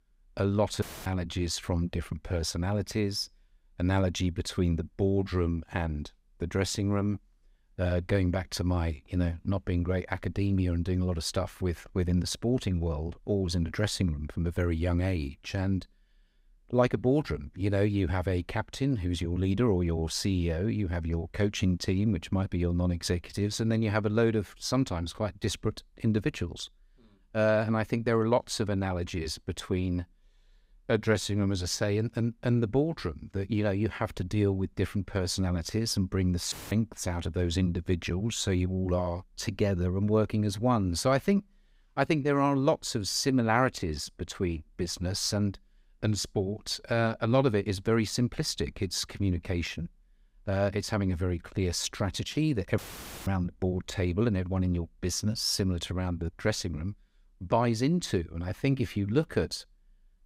A lot of analogies from different personalities, analogy between the boardroom and the dressing room. Uh, going back to my, you know, not being great academia and doing a lot of stuff with, within the sporting world, always in the dressing room from a very young age. And like a boardroom, you know, you have a captain who's your leader or your CEO, you have your coaching team, which might be your non executives, and then you have a load of sometimes quite disparate individuals. Uh, and I think there are lots of analogies between. A dressing room as I say and, and and the boardroom that you know you have to deal with different personalities and bring the strengths out of those individuals so you all are together and working as one so I think I think there are lots of similarities between business and and sport uh, a lot of it is very simplistic it's communication uh, it's having a very clear strategy that everybody around the board table and everyone in your business similar to around the dressing room buys into and I think if you look at